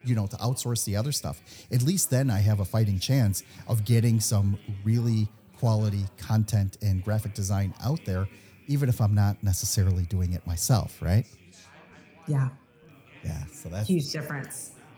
you know to outsource the other stuff at least then i have a fighting chance of getting some really quality content and graphic design out there even if I'm not necessarily doing it myself, right? Yeah yeah so that's huge difference. That's,